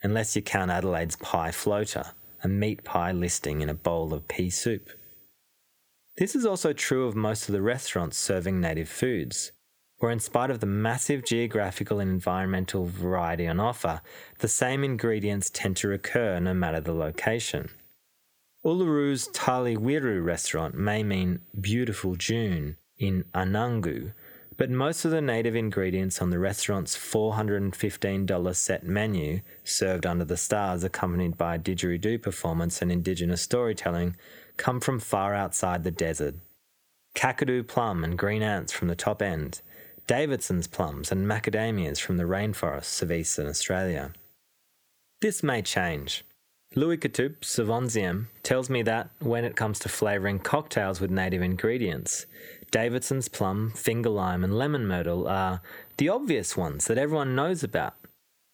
unless you count Adelaide's Pie Floater, a meat pie listing in a bowl of pea soup. This is also true of most of the restaurants serving native foods, where, in spite of the massive geographical and environmental variety on offer, the same ingredients tend to recur no matter the location. Uluru's Taliwiru restaurant may mean Beautiful June in Anangu. But most of the native ingredients on the restaurant's $415 set menu served under the stars accompanied by didgeridoo performance and indigenous storytelling come from far outside the desert. Kakadu plum and green ants from the Top End, Davidson's plums and macadamias from the rainforests of eastern Australia. This may change. Louis Katoop Savonziam tells me that when it comes to flavouring cocktails with native ingredients, Davidson's plum, finger lime, and lemon myrtle are the obvious ones that everyone knows about,